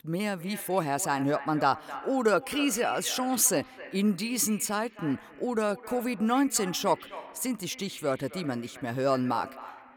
mehr wie vorher sein, hört man da. Oder Krise als Chance in diesen Zeiten. Oder Covid-19-Schock sind die Stichwörter, die man nicht mehr hören mag.